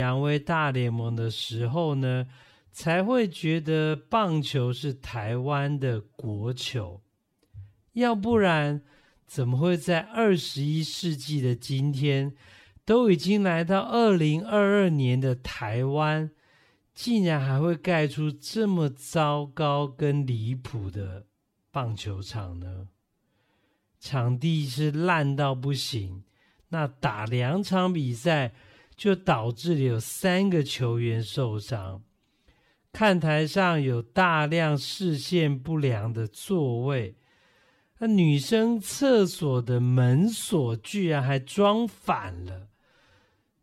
威大联盟的时候呢，才会觉得棒球是台湾的国球。要不然。怎么会在二十一世纪的今天，都已经来到二零二二年的台湾，竟然还会盖出这么糟糕跟离谱的棒球场呢？场地是烂到不行，那打两场比赛就导致了有三个球员受伤，看台上有大量视线不良的座位，那女生厕所的门锁居然还装反了